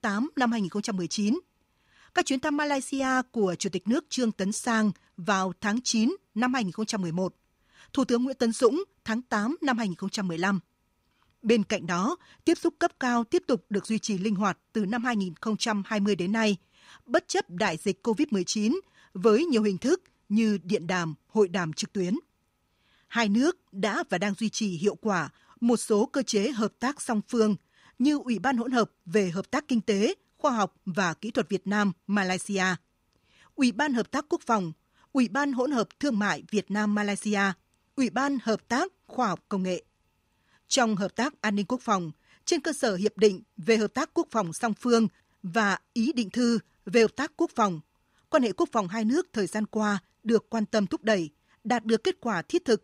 8 năm 2019 các chuyến thăm Malaysia của Chủ tịch nước Trương Tấn Sang vào tháng 9 năm 2011, Thủ tướng Nguyễn Tấn Dũng tháng 8 năm 2015. Bên cạnh đó, tiếp xúc cấp cao tiếp tục được duy trì linh hoạt từ năm 2020 đến nay, bất chấp đại dịch COVID-19 với nhiều hình thức như điện đàm, hội đàm trực tuyến. Hai nước đã và đang duy trì hiệu quả một số cơ chế hợp tác song phương như Ủy ban Hỗn hợp về Hợp tác Kinh tế khoa học và kỹ thuật Việt Nam Malaysia. Ủy ban hợp tác quốc phòng, Ủy ban hỗn hợp thương mại Việt Nam Malaysia, Ủy ban hợp tác khoa học công nghệ. Trong hợp tác an ninh quốc phòng trên cơ sở hiệp định về hợp tác quốc phòng song phương và ý định thư về hợp tác quốc phòng, quan hệ quốc phòng hai nước thời gian qua được quan tâm thúc đẩy, đạt được kết quả thiết